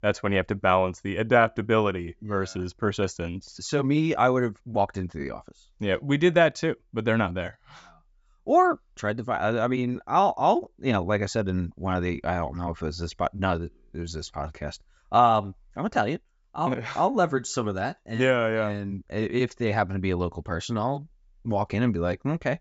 that's when you have to balance the adaptability versus yeah. persistence so me i would have walked into the office yeah we did that too but they're not there no. or tried to find i mean i'll i'll you know like i said in one of the i don't know if it was this, that it was this podcast um i'm gonna tell you I'll, I'll leverage some of that, and, yeah, yeah. and if they happen to be a local person, I'll walk in and be like, okay, uh,